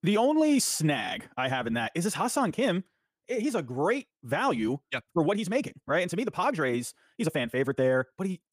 The only snag I have in that is this Hassan Kim. He's a great value, yeah, for what he's making, right? And to me, the Padres, he's a fan favorite there, but he.